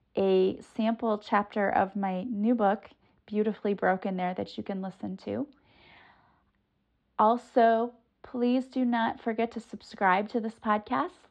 a sample chapter of my new book, Beautifully Broken, there that you can listen to. Also, please do not forget to subscribe to this podcast.